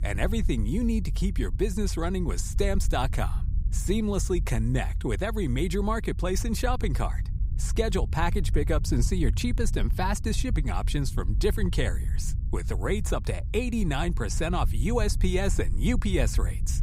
and everything you need to keep your business running with Stamps.com seamlessly connect with every major marketplace and shopping cart. Schedule package pickups and see your cheapest and fastest shipping options from different carriers. With rates up to 89% off USPS and UPS rates.